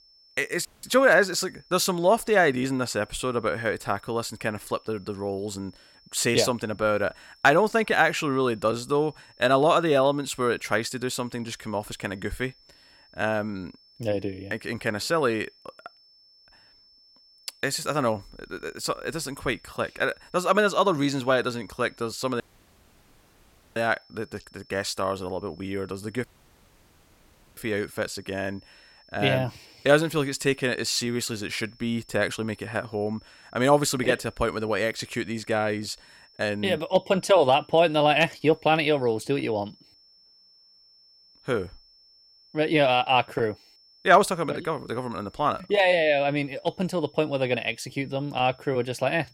it's, it's it's like there's some lofty ideas in this episode about how to tackle this and kind of flip the, the roles and say yeah. something about it i don't think it actually really does though and a lot of the elements where it tries to do something just come off as kind of goofy um yeah do yeah and, and kind of silly it's just i don't know it, it, it doesn't quite click there's, i mean there's other reasons why it doesn't click there's some of the, ac- the, the, the guest stars are a little bit weird there's the goofy outfits again um, yeah, it doesn't feel like it's taken it as seriously as it should be to actually make it hit home. I mean, obviously, we get it, to a point where they want to execute these guys, and yeah, but up until that point, they're like, you eh, your planet, your rules, do what you want. Who, right? Yeah, our, our crew, yeah. I was talking about but, the government, the government, and the planet, yeah, yeah. yeah. I mean, up until the point where they're going to execute them, our crew are just like, "Eh,